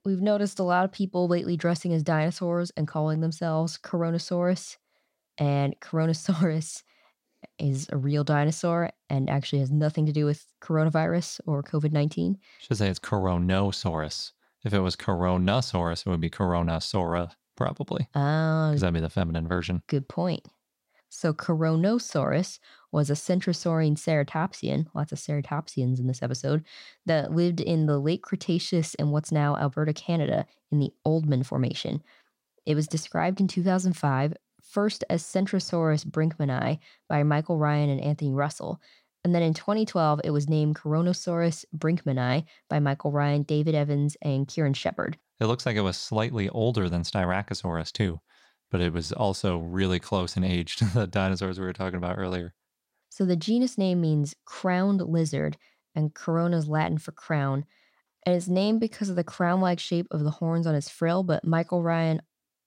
we've noticed a lot of people lately dressing as dinosaurs and calling themselves Coronasaurus. And Coronasaurus is a real dinosaur and actually has nothing to do with coronavirus or COVID-19. I should say it's Coronosaurus. If it was Coronasaurus, it would be Coronasora, probably. Oh. Uh, because that'd be the feminine version. Good point. So, Coronosaurus was a centrosaurine ceratopsian, lots of ceratopsians in this episode, that lived in the late Cretaceous in what's now Alberta, Canada, in the Oldman Formation. It was described in 2005, first as Centrosaurus Brinkmani by Michael Ryan and Anthony Russell. And then in 2012, it was named Coronosaurus Brinkmani by Michael Ryan, David Evans, and Kieran Shepard. It looks like it was slightly older than Styracosaurus, too. But it was also really close in age to the dinosaurs we were talking about earlier. So the genus name means crowned lizard, and corona is Latin for crown. And it it's named because of the crown-like shape of the horns on his frill. But Michael Ryan